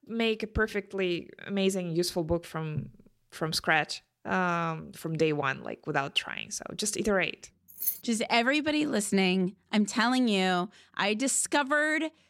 make a perfectly amazing, useful book from from scratch um, from day one, like without trying. So just iterate. Just everybody listening, I'm telling you, I discovered